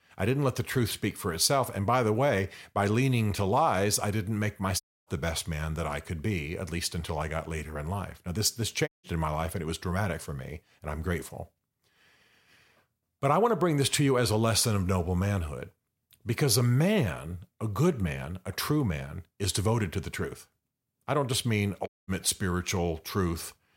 I didn't let the truth speak for itself. And by the way, by leaning to lies, I didn't make myself the best man that I could be, at least until I got later in life. Now, this, this changed in my life, and it was dramatic for me, and I'm grateful. But I want to bring this to you as a lesson of noble manhood because a man, a good man, a true man, is devoted to the truth. I don't just mean ultimate spiritual truth.